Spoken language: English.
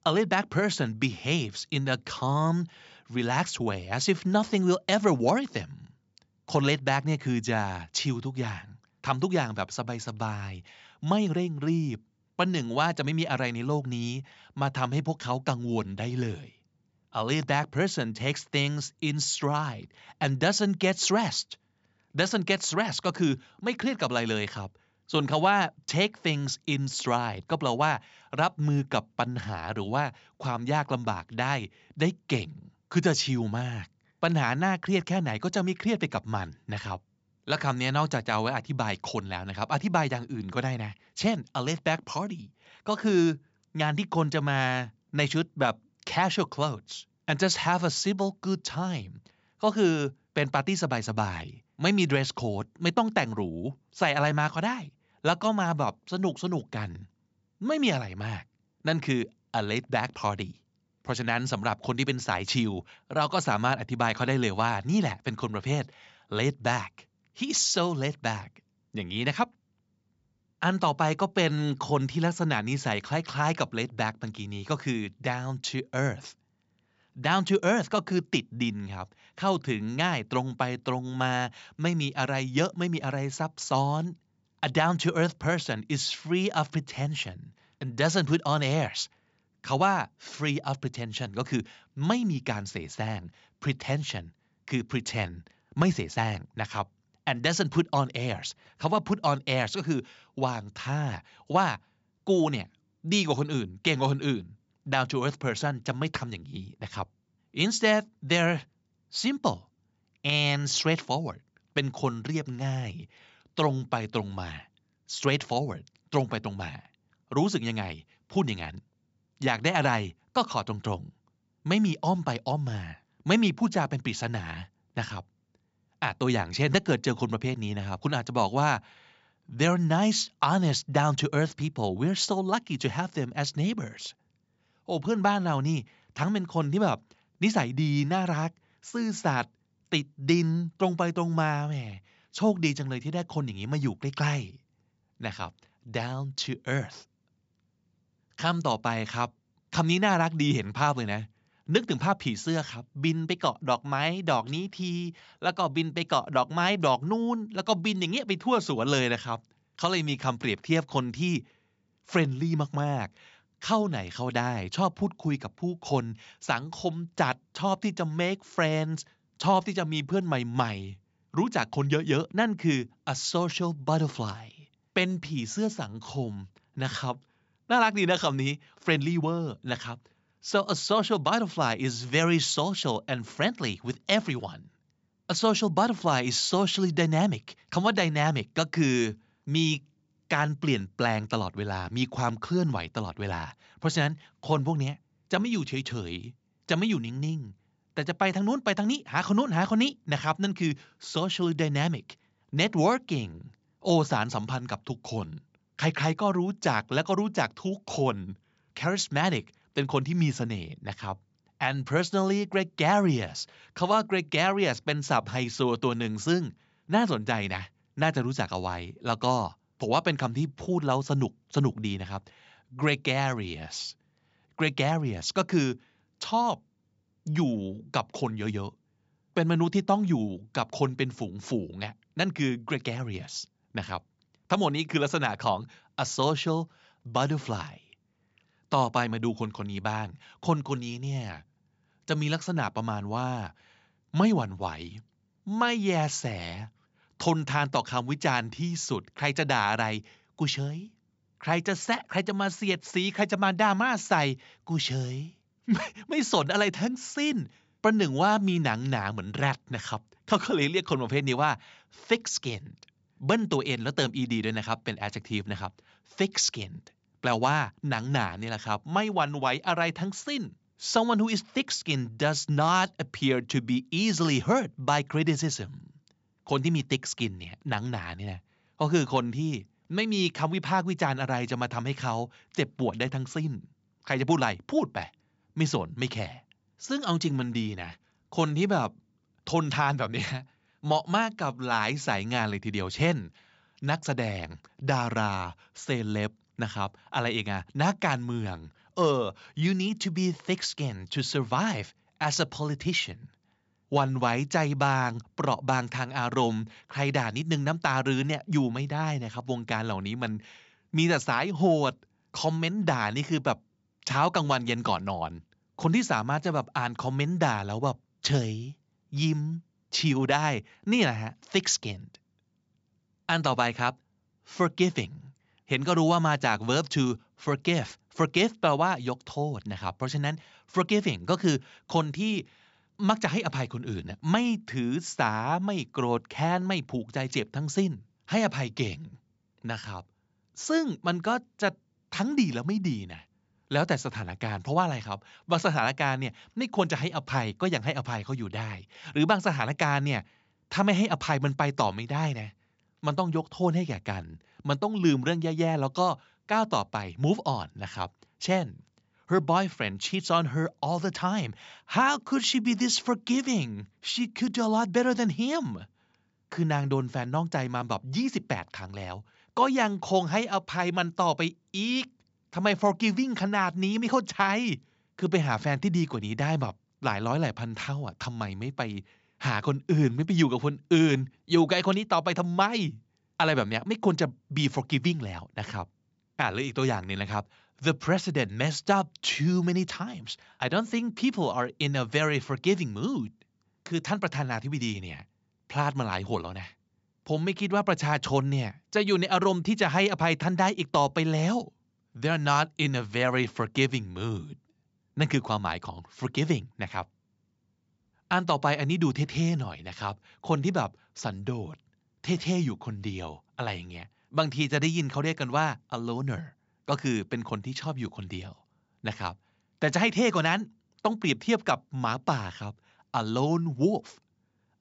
a laid back person behaves in a calm, relaxed way as if nothing will ever worry them คน laid back เนี่ยคือจะชิลทุกอย่างทำทุกอย่างแบบสบายๆไม่เร่งรีบปันหนึ่งว่าจะไม่มีอะไรในโลกนี้มาทำให้พวกเขากังวลได้เลย a laid back person takes things in stride and doesn't get stressed doesn't get stressed ก็คือไม่เครียดกับอะไรเลยครับส่วนคำว่า take things in stride ก็แปลว่ารับมือกับปัญหาหรือว่าความยากลำบากได้ได้เก่งคือจะชิลมากปัญหาหน้าเครียดแค่ไหนก็จะไม่เครียดไปกับมันนะครับและคำนี้นอกจากจะไว้อธิบายคนแล้วนะครับอธิบายอย่างอื่นก็ได้นะเช่น a laid back party ก็คืองานที่คนจะมาในชุดแบบ casual clothes and just have a simple good time ก็คือเป็นปาร์ตี้สบายสบายไม่มี d RESCO d e ไม่ต้องแต่งหรูใส่อะไรมาก็ได้แล้วก็มาแบบสนุกสนุกกันไม่มีอะไรมากนั่นคือ a laid-back party เพราะฉะนั้นสำหรับคนที่เป็นสายชิลเราก็สามารถอธิบายเขาได้เลยว่านี่แหละเป็นคนประเภท l a d b a c k he's so l a e d back อย่างนี้นะครับอันต่อไปก็เป็นคนที่ลักษณะนิสัยคล้ายๆกับ l a b a c k กทังกีนี้ก็คือ down to earth Down to earth ก็คือติดดินครับเข้าถึงง่ายตรงไปตรงมาไม่มีอะไรเยอะไม่มีอะไรซับซ้อน A down to earth person is free of pretension and doesn't put on airs คําว่า free of pretension ก็คือไม่มีการเสแสร้ง pretension คือ pretend ไม่เสแสร้งนะครับ and doesn't put on airs คําว่า put on airs ก็คือวางท่าว่ากูเนี่ยดีกว่าคนอื่นเก่งกว่าคนอื่น Down-to-earth person จะไม่ทำอย่างนี้นะครับ instad e they're simple and straightforward เป็นคนเรียบง่ายตรงไปตรงมา straight forward ตรงไปตรงมารู้สึกยังไงพูดอย่าง,งานั้นอยากได้อะไรก็ขอตรงๆไม่มีอ้อมไปอ้อมมาไม่มีผู้จาเป็นปริศนานะครับอาจตัวอย่างเช่นถ้าเกิดเจอคนประเภทนี้นะครับคุณอาจจะบอกว่า they're nice honest down to earth people we're so lucky to have them as neighbors โอ้เพื่อนบ้านเรานี่ทั้งเป็นคนที่แบบนิสัยดีน่ารักซื่อสัตย์ติดดินตรงไปตรงมาแมโชคดีจังเลยที่ได้คนอย่างนี้มาอยู่ใกล้ๆนะครับ down to earth คำต่อไปครับคำนี้น่ารักดีเห็นภาพเลยนะนึกถึงภาพผีเสื้อครับบินไปเกาะดอกไม้ดอกนี้ทีแล้วก็บินไปเกาะดอกไม้ดอกนูน่นแล้วก็บินอย่างเงี้ยไปทั่วสวนเลยนะครับเขาเลยมีคำเปรียบเทียบคนที่เฟรนลี่มากๆเข้าไหนเข้าได้ชอบพูดคุยกับผู้คนสังคมจัดชอบที่จะ make friends ชอบที่จะมีเพื่อนใหม่ๆรู้จักคนเยอะๆนั่นคือ a social butterfly เป็นผีเสื้อสังคมนะครับน่ารักดีนะคำนี้ friendly word นะครับ so a social butterfly is very social and friendly with everyone a social butterfly is socially dynamic คำว่า dynamic ก็คือมีการเปลี่ยนแปลงตลอดเวลามีความเคลื่อนไหวตลอดเวลาเพราะฉะนั้นคนพวกนี้จะไม่อยู่เฉยๆจะไม่อยู่นิ่งๆแต่จะไปทางนู้นไปทางนี้หาคนนู้นหาคนนี้นะครับนั่นคือ social dynamic networking โอสารสัมพันธ์กับทุกคนใครๆก็รู้จักและก็รู้จักทุกคน charismatic เป็นคนที่มีเสน่ห์นะครับ and personally gregarious คาว่า gregarious เป็นศัพท์ไฮโซตัวหนึ่งซึ่งน่าสนใจนะน่าจะรู้จักเอาไว้แล้วก็ผมว่าเป็นคำที่พูดแล้วสนุกสนุกดีนะครับ Gregarious Gregarious ก็คือชอบอยู่กับคนเยอะๆเป็นมนุษย์ที่ต้องอยู่กับคนเป็นฝูงๆนั่นคือ Gregarious นะครับทั้งหมดนี้คือลักษณะของ Asocial Butterfly ต่อไปมาดูคนคนนี้บ้างคนคนนี้เนี่ยจะมีลักษณะประมาณว่าไม่หวันไหวไม่แยแสทนทานต่อคำวิจารณ์ที่สุดใครจะด่าอะไรกูเฉยใครจะแซะใครจะมาเสียดสีใครจะมาด่ามาาใส่กูเฉยไม่สนอะไรทั้งสิ้นประหนึ่งว่ามีหนังหนาเหมือนแรตนะครับเขาเคยเรียกคนประเภทนี้ว่า thick skin เบิ้ลตัวเองแล้วเติม ed ด้วยนะครับเป็น adjective นะครับ thick skin แปลว่าหนังหนานี่แหละครับไม่วันไหวอะไรทั้งสิ้น someone who is thick skin does not appear to be easily hurt by criticism คนที่มีติ๊กสกินเนี่ยหนังหนาเนี่นะก็คือคนที่ไม่มีคําวิพากษ์วิจารณ์อะไรจะมาทําให้เขาเจ็บปวดได้ทั้งสิ้นใครจะพูดอะไรพูดไปไม่สนไม่แคร์ซึ่งเอาจริงมันดีนะคนที่แบบทนทานแบบนี้เหมาะมากกับหลายสายงานเลยทีเดียวเช่นนักแสดงดาราเซเล็บนะครับอะไรเองอะนักการเมืองเออ you need to be thick skin to survive as a politician วันไหวใจบางเปราะบางทางอารมณ์ใครด่าน,นิดนึงน้ำตารื้อเนี่ยอยู่ไม่ได้นะครับวงการเหล่านี้มันมีแต่สายโหดคอมเมนต์ด่านี่คือแบบเช้ากลางวันเย็นก่อนนอนคนที่สามารถจะแบบอ่านคอมเมนต์ด่าแล้วแบบเฉยยิม้มชิวได้นี่แหละฮะ f i x s k i n d อันต่อไปครับ forgiving เห็นก็รู้ว่ามาจาก verb to forgive forgive แปลว่ายกโทษนะครับเพราะฉะนั้น forgiving ก็คือคนที่มักจะให้อภัยคนอื่นเนะี่ยไม่ถือสาไม่โกรธแค้นไม่ผูกใจเจ็บทั้งสิ้นให้อภัยเก่งนะครับซึ่งมันก็จะทั้งดีและไม่ดีนะแล้วแต่สถานาการณ์เพราะว่าอะไรครับบางสถานาการณ์เนี่ยไม่ควรจะให้อภัยก็ยังให้อภัยเขาอยู่ได้หรือบางสถานาการณ์เนี่ยถ้าไม่ให้อภัยมันไปต่อไม่ได้นะมันต้องยกโทษให้แก่กันมันต้องลืมเรื่องแย่ๆแ,แล้วก็ก้าวต่อไป move on นะครับเช่น her boyfriend cheats on her all the time how could she be this forgiving she could do a lot better than him คือนางโดนแฟนน้องใจมาแบบ28ครั้งแล้วก็ยังคงให้อภัยมันต่อไปอีกทำไม forgiving ขนาดนี้ไม่ค้าใช่คือไปหาแฟนที่ดีกว่านี้ได้แบบหลายร้อยหลายพันเท่าอ่ะทำไมไม่ไปหาคนอื่นไม่ไปอยู่กับคนอื่นอยู่กับไอ้คนนี้ต่อไปทำไมอะไรแบบเนี้ยไม่ควรจะ be forgiving แล้วนะครับอ่าหรืออีกตัวอย่างนี้นะครับ The president messed up too many times. I don't think people are in a very forgiving mood. คือท่านประธานาทิวดีเนี่ยพลาดมาหลายโหดแล้วนะผมไม่คิดว่าประชาชนเนี่ยจะอยู่ในอารมณ์ที่จะให้อภัยท่านได้อีกต่อไปแล้ว They're not in a very forgiving mood. นั่นคือความหมายของ forgiving นะครับอันต่อไปอันนี้ดูเท่ๆหน่อยนะครับคนที่แบบสันโดษเท่ๆอยู่คนเดียวอะไรอย่างเงี้ยบางทีจะได้ยินเขาเรียกกันว่า a loner ก็คือเป็นคนที่ชอบอยู่คนเดียวนะครับแต่จะให้เท่กว่านั้นต้องเปรียบเทียบกับหมาป่าครับ alone